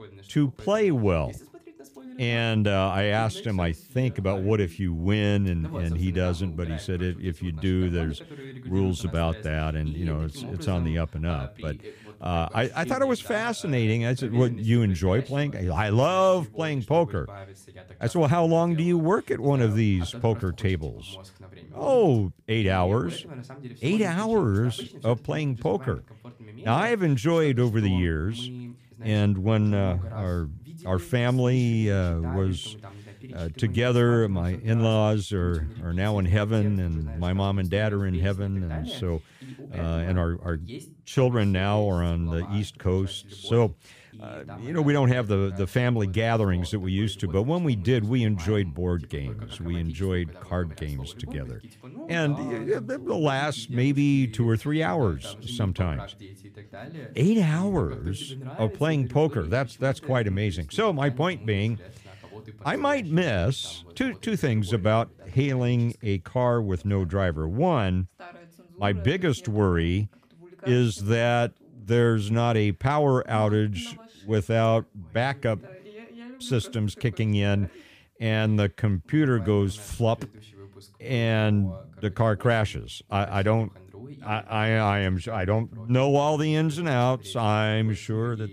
to play well. And uh, I asked him, I think about what if you win and, and he doesn't, but he said, if, if you do, there's rules about that, And you know' it's, it's on the up and up. But uh, I, I thought it was fascinating. I said, well, you enjoy playing? I love playing poker. I said, well, how long do you work at one of these poker tables? Oh, eight hours. Eight hours of playing poker. Now, I have enjoyed over the years. And when uh, our, our family uh, was uh, together, my in laws are, are now in heaven, and my mom and dad are in heaven. And so, uh, and our, our children now are on the East Coast. So, uh, you know, we don't have the, the family gatherings that we used to, but when we did, we enjoyed board games. We enjoyed card games together. And they'll it, last maybe two or three hours sometimes. Eight hours of playing poker, that's, that's quite amazing. So, my point being, I might miss two, two things about hailing a car with no driver. One, my biggest worry is that there's not a power outage. Without backup systems kicking in, and the computer goes flup, and the car crashes. I, I don't. I, I I am. I don't know all the ins and outs. I'm sure that